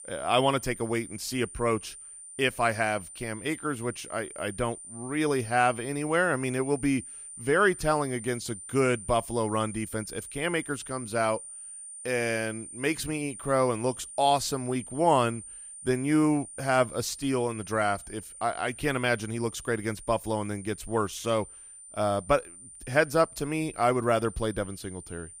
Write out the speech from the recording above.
I want to take a wait and see approach if I have Cam Akers, which I, I don't really have anywhere. I mean it will be very telling against a good Buffalo run defense. If Cam Akers comes out and makes me eat crow and looks awesome week one, then you have a steal in the draft. If I, I can't imagine he looks great against Buffalo and then gets worse, so. Uh, but heads up to me, I would rather play Devin Singletary.